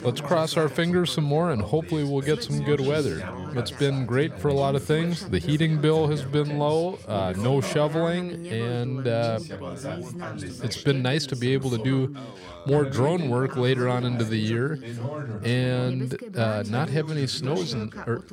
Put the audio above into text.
Let's cross our fingers some more, and hopefully we'll get some good weather. It's been great for a lot of things. The heating bill has been low, uh, no shoveling, and uh, it's been nice to be able to do more drone work later on into the year, and uh, not have any snows in, or